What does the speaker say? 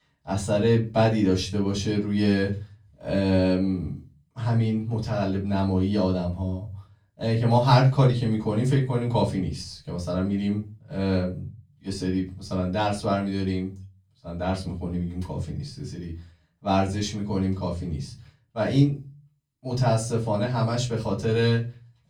اثر بدی داشته باشه روی همین متقلب نمایی آدم ها که ما هر کاری که میکنیم فکر کنیم کافی نیست که مثلا میریم یه سری مثلا درس برمیداریم مثلا درس میخونیم میگیم کافی نیست یه سری ورزش میکنیم کافی نیست و این متاسفانه همش به خاطر